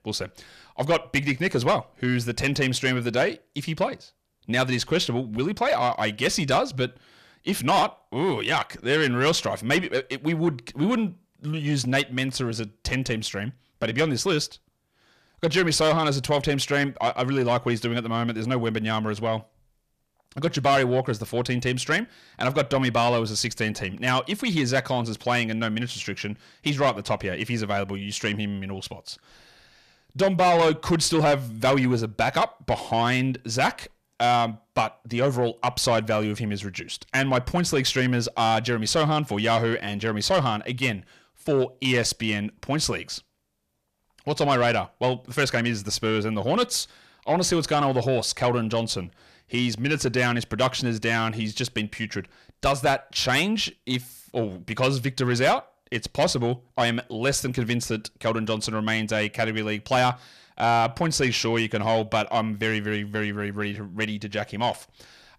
we'll see. I've got Big Dick Nick as well, who's the 10-team stream of the day if he plays. Now that he's questionable, will he play? I, I guess he does, but... If not, ooh, yuck, they're in real strife. Maybe it, we would we wouldn't use Nate Menser as a ten team stream, but he'd be on this list. i got Jeremy Sohan as a 12 team stream. I, I really like what he's doing at the moment. There's no Yama as well. I've got Jabari Walker as the 14 team stream. And I've got Domi Barlow as a 16 team. Now, if we hear Zach Collins is playing and no minutes restriction, he's right at the top here. If he's available, you stream him in all spots. Dom Barlow could still have value as a backup behind Zach. but... Um, but the overall upside value of him is reduced, and my points league streamers are Jeremy Sohan for Yahoo and Jeremy Sohan again for ESPN points leagues. What's on my radar? Well, the first game is the Spurs and the Hornets. I want to see what's going on with the horse, Keldon Johnson. His minutes are down, his production is down. He's just been putrid. Does that change if or because Victor is out? It's possible. I am less than convinced that Keldon Johnson remains a category league player. Uh, points he's sure you can hold but i'm very very very very ready to jack him off